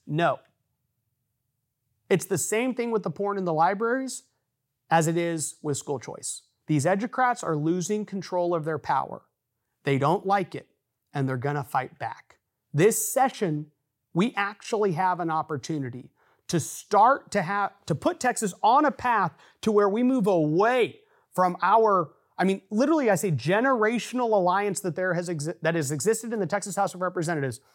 No. It's the same thing with the porn in the libraries as it is with school choice. These educrats are losing control of their power. They don't like it and they're going to fight back. This session we actually have an opportunity to start to have to put Texas on a path to where we move away from our I mean, literally, I say generational alliance that there has exi- that has existed in the Texas House of Representatives,